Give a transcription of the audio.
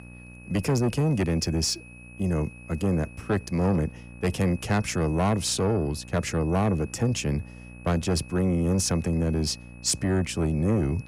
because they can get into this, you know, again that pricked moment. They can capture a lot of souls, capture a lot of attention by just bringing in something that is spiritually new